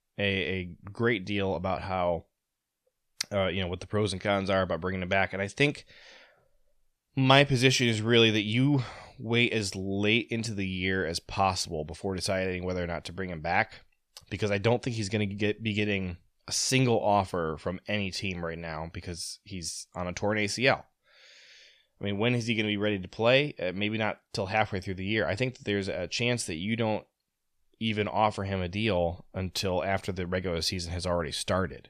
a, a great deal about how, uh, you know, what the pros and cons are about bringing him back, and I think – my position is really that you wait as late into the year as possible before deciding whether or not to bring him back because I don't think he's going to get, be getting a single offer from any team right now because he's on a torn ACL. I mean, when is he going to be ready to play? Uh, maybe not till halfway through the year. I think that there's a chance that you don't even offer him a deal until after the regular season has already started.